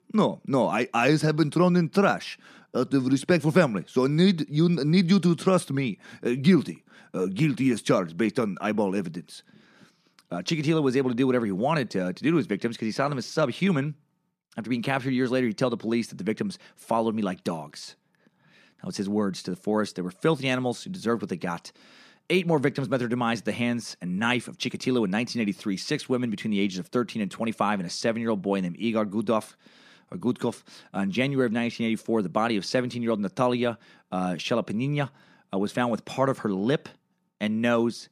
No, no. I, eyes have been thrown in trash out of respect for family. So I need you need you to trust me. Uh, guilty. Uh, guilty as charged, based on eyeball evidence. Uh, Chiquitela was able to do whatever he wanted to uh, to do to his victims because he saw them as subhuman. After being captured years later, he told the police that the victims followed me like dogs. That was his words to the forest. They were filthy animals who deserved what they got. Eight more victims met their demise at the hands and knife of Chikatilo in 1983. Six women between the ages of 13 and 25, and a seven year old boy named Igor Gudov, or Gudkov. In January of 1984, the body of 17 year old Natalia uh, Shalapinina uh, was found with part of her lip and nose